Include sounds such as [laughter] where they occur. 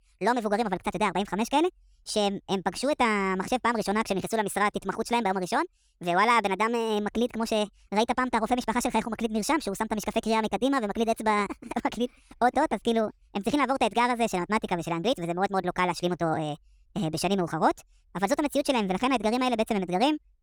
לא מבוגרים, אבל קצת, אתה יודע, 45 כאלה, שהם פגשו את המחשב פעם ראשונה כשהם נכנסו למשרת התמחות שלהם ביום הראשון, ווואלה, הבן אדם מקליד, כמו שראית פעם את הרופא משפחה שלך, איך הוא מקליד מרשם, שהוא שם את המשקפי קריאה מקדימה ומקליד אצבע, מקליד [laughs] [laughs] [laughs] אותות, אז כאילו... הם צריכים לעבור את האתגר הזה של המתמטיקה ושל האנגלית, וזה מאוד מאוד לא קל להשלים אותו אה, אה, בשנים מאוחרות. אבל זאת המציאות שלהם, ולכן האתגרים האלה בעצם הם אתגרים